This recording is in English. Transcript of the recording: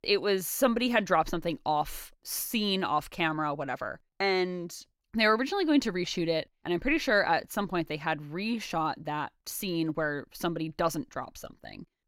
it was somebody had dropped something off scene, off camera, whatever. And. They were originally going to reshoot it and I'm pretty sure at some point they had reshot that scene where somebody doesn't drop something.